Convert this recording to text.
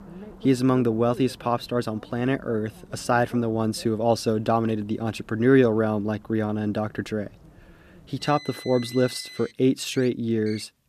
he is among the wealthiest pop stars on planet Earth, aside from the ones who have also dominated the entrepreneurial realm, like Rihanna and Dr. Dre. He topped the Forbes list for eight straight years